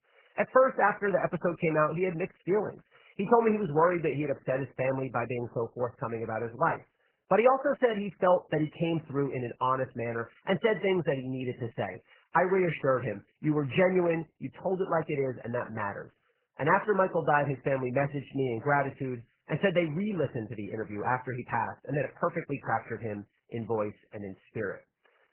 At first, after the episode came out, he had mixed feelings. He told me he was worried that he had upset his family by being so forthcoming about his life. But he also said he felt that he came through in an honest manner and said things that he needed to say. I reassured him you were genuine, you told it like it is, and that matters. And after Michael died, his family messaged me in gratitude and said they re listened to the interview after he passed and that it perfectly captured him in voice and in spirit.